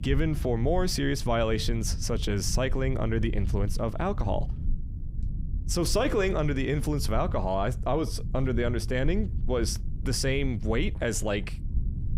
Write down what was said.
given for more serious violations such as cycling under the influence of alcohol so cycling under the influence of alcohol i, I was under the understanding was the same weight as like